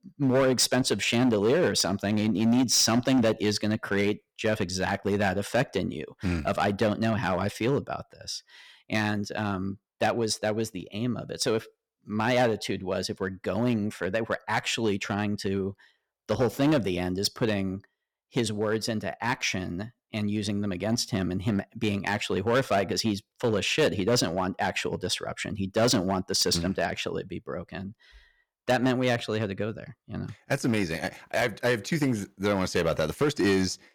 more expensive chandelier or something. You, you need something that is going to create, Jeff, exactly that effect in you mm. of, I don't know how I feel about this. And um, that, was, that was the aim of it. So, if my attitude was, if we're going for that, if we're actually trying to, the whole thing of the end is putting his words into action. And using them against him, and him being actually horrified because he's full of shit. He doesn't want actual disruption. He doesn't want the system mm-hmm. to actually be broken. That meant we actually had to go there. You know, that's amazing. I, I have two things that I want to say about that. The first is